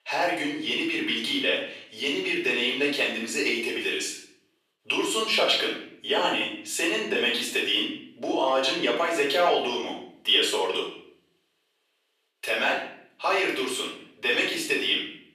her gün yeni bir bilgiyle, yeni bir deneyimle kendimizi eğitebiliriz. Dursun şaşkın, "Yani senin demek istediğin bu ağacın yapay zeka olduğu mu?" diye sordu. Temel, hayır dursun demek istediğim